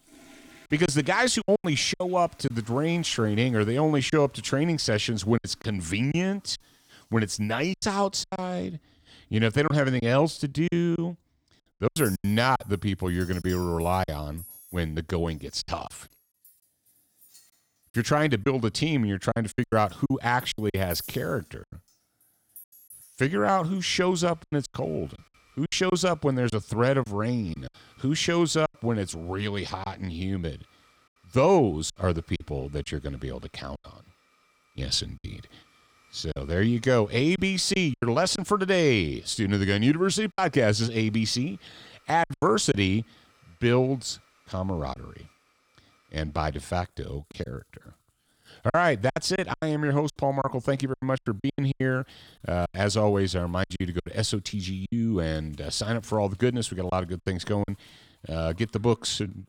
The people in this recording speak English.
because the guys who only show up to the range training or they only show up to training sessions when it's convenient, when it's nice outside, you know, if they don't have anything else to do, those are not the people you're going to be able to rely on when the going gets tough. If you're trying to build a team, and you're trying to figure out who actually has character, figure out who shows up when it's cold, who shows up when there's a threat of rain, who shows up when it's really hot and humid. Those are the people that you're going to be able to count on. Yes, indeed. So there you go. ABC, your lesson for today, Student of the Gun University podcast is ABC. Adversity builds camaraderie and by de facto character. All right, that's it. I am your host, Paul Markle. Thank you very much for being here. Uh, as always, I remind you to go to SOTGU and uh, sign up for all the goodness. We got a lot of good things going. Uh, get the books and